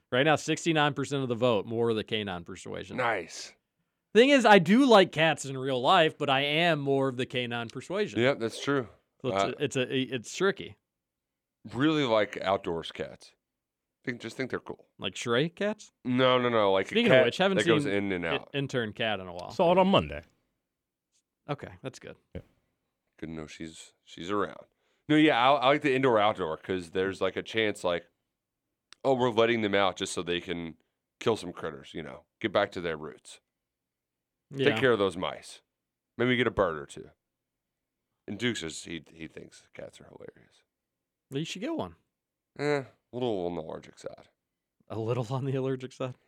Right now, sixty-nine percent of the vote. More of the canine persuasion. Nice. Thing is, I do like cats in real life, but I am more of the canine persuasion. Yeah, that's true. So uh, it's a, it's, a, it's tricky. Really like outdoors cats. I think just think they're cool. Like stray cats. No, no, no. Like Speaking a cat of which, haven't that goes seen in and out. Intern cat in a while. Saw it on Monday. Okay, that's good. Yeah. Good to know she's she's around. No, yeah, I, I like the indoor outdoor because there's like a chance like. Oh, we're letting them out just so they can kill some critters. You know, get back to their roots. Yeah. Take care of those mice. Maybe get a bird or two. Inducers. He he thinks cats are hilarious. Well, you should get one. Yeah, a little on the allergic side. A little on the allergic side.